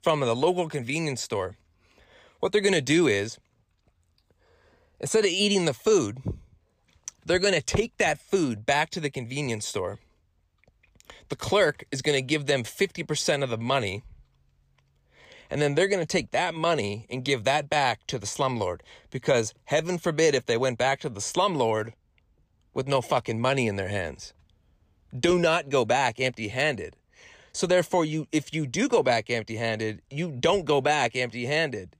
from the local convenience store, what they're gonna do is instead of eating the food, they're gonna take that food back to the convenience store. The clerk is gonna give them 50% of the money. And then they're going to take that money and give that back to the slumlord. Because heaven forbid if they went back to the slumlord with no fucking money in their hands. Do not go back empty handed. So, therefore, you, if you do go back empty handed, you don't go back empty handed.